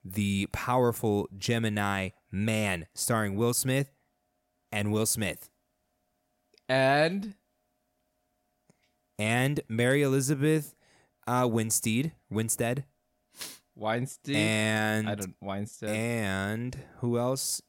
The Powerful Gemini Man, starring Will Smith and Will Smith. And? And Mary Elizabeth uh, Winsteed, Winstead, Winstead. Weinstein and I don't, Weinstein. and who else